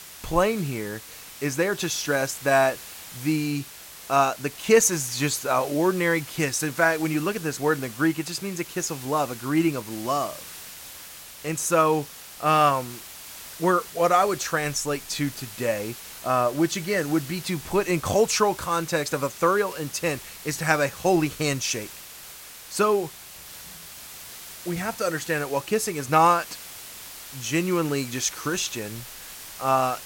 plain here is there to stress that the uh, the kiss is just an uh, ordinary kiss in fact when you look at this word in the greek it just means a kiss of love a greeting of love and so um, we're, what i would translate to today uh, which again would be to put in cultural context of a thurial intent is to have a holy handshake so we have to understand that while kissing is not genuinely just christian uh,